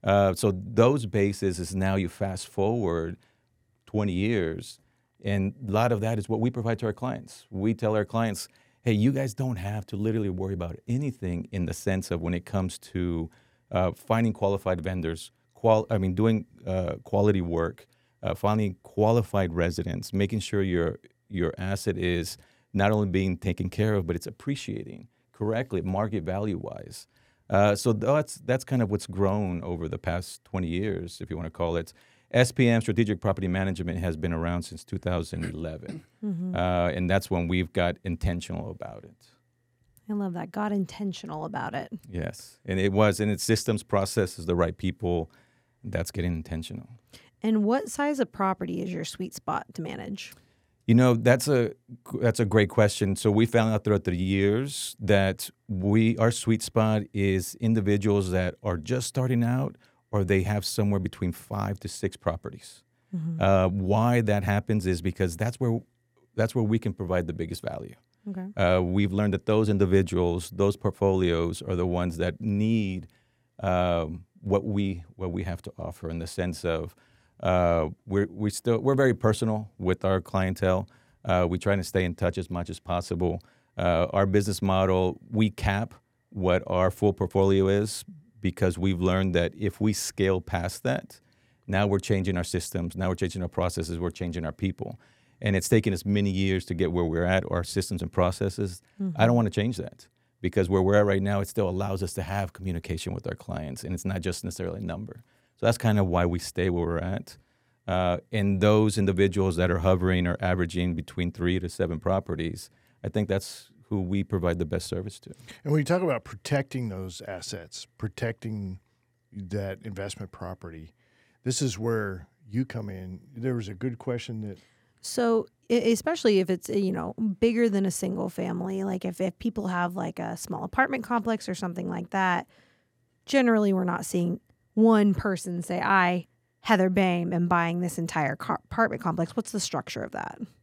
so, those bases is now you fast forward 20 years and a lot of that is what we provide to our clients. We tell our clients hey, you guys don't have to literally worry about anything in the sense of when it comes to uh, finding qualified vendors, qual- I mean, doing uh, quality work. Uh, finally, qualified residents, making sure your your asset is not only being taken care of, but it's appreciating correctly, market value wise. Uh, so that's that's kind of what's grown over the past twenty years, if you want to call it. SPM Strategic Property Management has been around since two thousand eleven, mm-hmm. uh, and that's when we've got intentional about it. I love that got intentional about it. Yes, and it was in its systems, processes, the right people. That's getting intentional. And what size of property is your sweet spot to manage? You know that's a that's a great question. So we found out throughout the years that we our sweet spot is individuals that are just starting out, or they have somewhere between five to six properties. Mm-hmm. Uh, why that happens is because that's where that's where we can provide the biggest value. Okay. Uh, we've learned that those individuals, those portfolios, are the ones that need um, what we what we have to offer in the sense of uh, we we still we're very personal with our clientele. Uh, we try to stay in touch as much as possible. Uh, our business model we cap what our full portfolio is because we've learned that if we scale past that, now we're changing our systems. Now we're changing our processes. We're changing our people, and it's taken us many years to get where we're at. Our systems and processes. Mm. I don't want to change that because where we're at right now, it still allows us to have communication with our clients, and it's not just necessarily a number. That's kind of why we stay where we're at, uh, and those individuals that are hovering or averaging between three to seven properties, I think that's who we provide the best service to. And when you talk about protecting those assets, protecting that investment property, this is where you come in. There was a good question that. So especially if it's you know bigger than a single family, like if, if people have like a small apartment complex or something like that, generally we're not seeing. One person say, "I, Heather Baim, am buying this entire car- apartment complex." What's the structure of that?